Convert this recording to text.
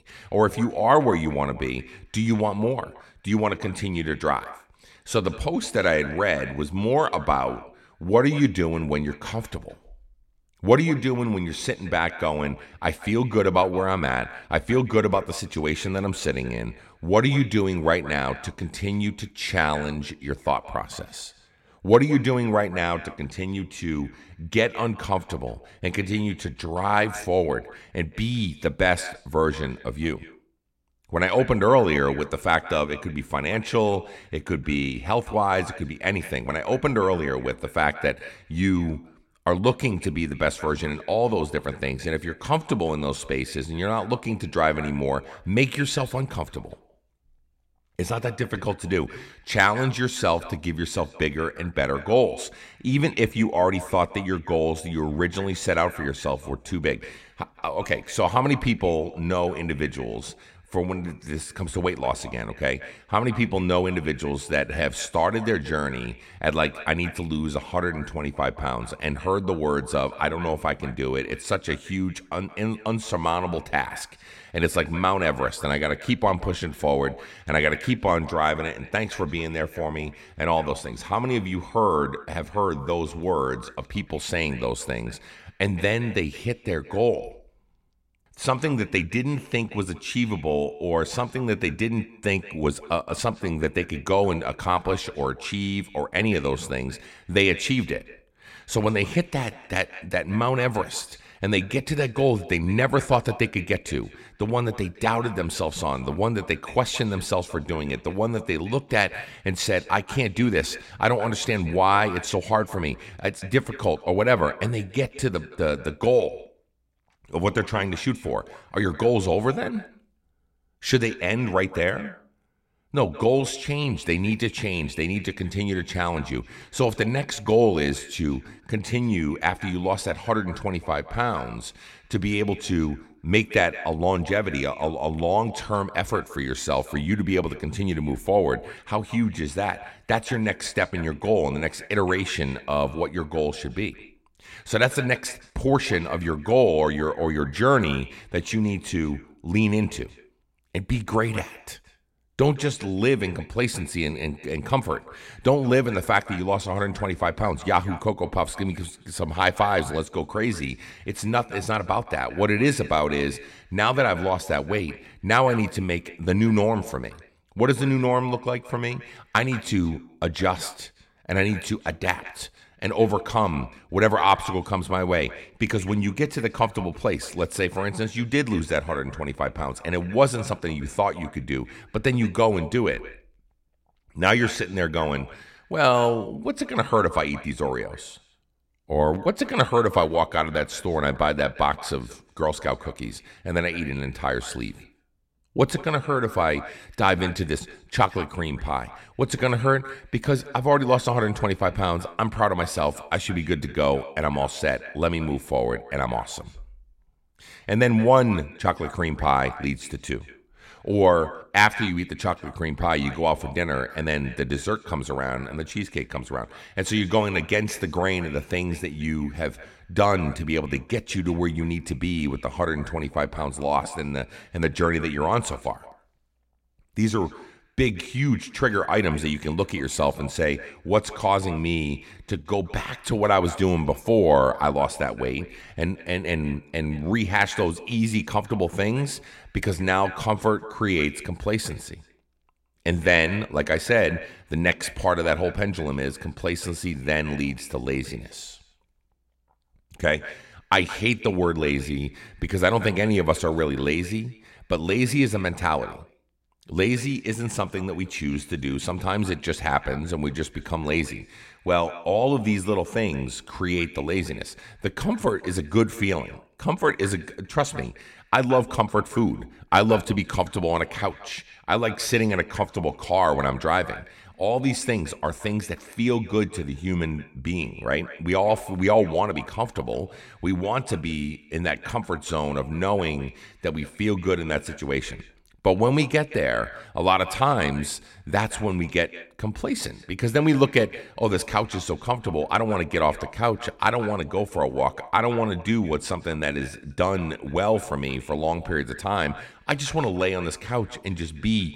Or if you are where you want to be, do you want more? Do you want to continue to drive? So the post that I had read was more about what are you doing when you're comfortable? what are you doing when you're sitting back going i feel good about where i'm at i feel good about the situation that i'm sitting in what are you doing right now to continue to challenge your thought process what are you doing right now to continue to get uncomfortable and continue to drive forward and be the best version of you when i opened earlier with the fact of it could be financial it could be health-wise it could be anything when i opened earlier with the fact that you are looking to be the best version in all those different things and if you're comfortable in those spaces and you're not looking to drive anymore make yourself uncomfortable it's not that difficult to do challenge yourself to give yourself bigger and better goals even if you already thought that your goals that you originally set out for yourself were too big okay so how many people know individuals for when this comes to weight loss again, okay, how many people know individuals that have started their journey at like I need to lose 125 pounds and heard the words of I don't know if I can do it. It's such a huge, unsurmountable un- task, and it's like Mount Everest, and I got to keep on pushing forward, and I got to keep on driving it. And thanks for being there for me and all those things. How many of you heard have heard those words of people saying those things, and then they hit their goal? Something that they didn't think was achievable, or something that they didn't think was uh, something that they could go and accomplish or achieve, or any of those things, they achieved it. So when they hit that, that, that Mount Everest and they get to that goal that they never thought that they could get to, the one that they doubted themselves on, the one that they questioned themselves for doing it, the one that they looked at and said, I can't do this. I don't understand why it's so hard for me. It's difficult or whatever. And they get to the, the, the goal. Of what they're trying to shoot for. Are your goals over then? Should they end right there? No, goals change. They need to change. They need to continue to challenge you. So, if the next goal is to continue after you lost that 125 pounds, to be able to make that a longevity, a, a long term effort for yourself, for you to be able to continue to move forward, how huge is that? That's your next step in your goal and the next iteration of what your goal should be. So, that's the next portion of your goal or your, or your journey that you need to lean into and be great at. Don't just live in complacency and, and, and comfort. Don't live in the fact that you lost 125 pounds. Yahoo, Cocoa Puffs, give me some high fives and let's go crazy. It's not, it's not about that. What it is about is now that I've lost that weight, now I need to make the new norm for me. What does the new norm look like for me? I need to adjust and I need to adapt. And overcome whatever obstacle comes my way. Because when you get to the comfortable place, let's say for instance, you did lose that 125 pounds and it wasn't something you thought you could do, but then you go and do it. Now you're sitting there going, well, what's it gonna hurt if I eat these Oreos? Or what's it gonna hurt if I walk out of that store and I buy that box of Girl Scout cookies and then I eat an entire sleeve? What's it going to hurt if I dive into this chocolate cream pie? What's it going to hurt? Because I've already lost 125 pounds. I'm proud of myself. I should be good to go and I'm all set. Let me move forward and I'm awesome. And then one chocolate cream pie leads to two. Or after you eat the chocolate cream pie you go out for dinner and then the dessert comes around and the cheesecake comes around. And so you're going against the grain of the things that you have done to be able to get you to where you need to be with the hundred and twenty five pounds lost and the and the journey that you're on so far. These are Big huge trigger items that you can look at yourself and say, what's causing me to go back to what I was doing before I lost that weight and, and and and rehash those easy, comfortable things because now comfort creates complacency. And then, like I said, the next part of that whole pendulum is complacency then leads to laziness. Okay. I hate the word lazy because I don't think any of us are really lazy, but lazy is a mentality. Lazy isn't something that we choose to do. Sometimes it just happens and we just become lazy. Well, all of these little things create the laziness. The comfort is a good feeling. Comfort is a trust me, I love comfort food. I love to be comfortable on a couch. I like sitting in a comfortable car when I'm driving. All these things are things that feel good to the human being, right? We all we all want to be comfortable. We want to be in that comfort zone of knowing that we feel good in that situation. But when we get there, a lot of times that's when we get complacent because then we look at, oh, this couch is so comfortable. I don't want to get off the couch. I don't want to go for a walk. I don't want to do what's something that is done well for me for long periods of time. I just want to lay on this couch and just be